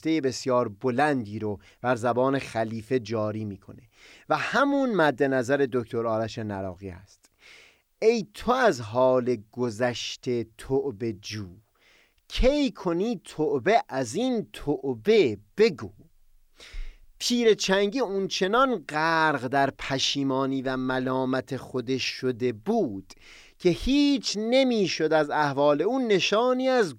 بسیار بلندی رو بر زبان خلیفه جاری میکنه و همون مد نظر دکتر آرش نراقی هست ای تو از حال گذشته توبه جو کی کنی توبه از این توبه بگو پیر چنگی اون چنان غرق در پشیمانی و ملامت خودش شده بود که هیچ نمیشد از احوال اون نشانی از